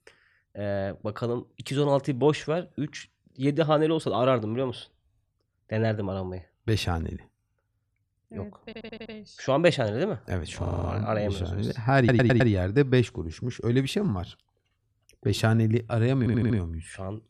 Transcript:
e, bakalım 216 boş ver. 3 7 haneli olsa da arardım biliyor musun? Denerdim aramayı. 5 haneli. Evet, Yok. Beş. Şu an 5 haneli değil mi? Evet şu Ar- an. Arayamıyoruz. Her yerde 5 kuruşmuş. Öyle bir şey mi var? 5 haneli arayamıyor muyuz şu an